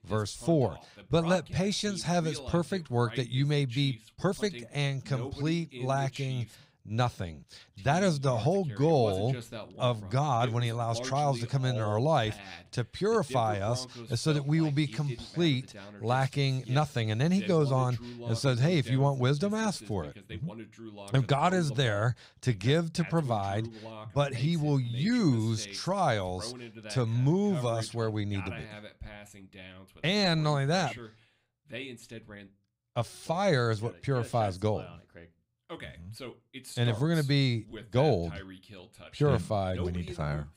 Verse four but let patience have its perfect work that you may be perfect and complete lacking nothing. That is the whole goal. Of God, when He allows trials to come into our life, to purify us, so that we will be complete, lacking nothing. And then He goes on and says, "Hey, if you want wisdom, ask for it. Mm-hmm. If God is there to give to provide, but He will use trials to move us where we need to be. And not only that, a fire is what purifies gold. Mm-hmm. And if we're going to be gold." purified and we need the fire